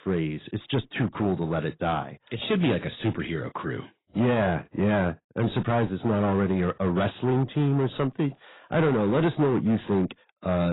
phrase. It's just too cool to let it die. It should be like a superhero crew. Yeah, yeah. I'm surprised it's not already a wrestling team or something. I don't know. Let us know what you think, uh,